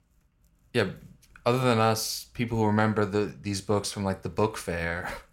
yeah, other than us, people who remember the these books from like the book fair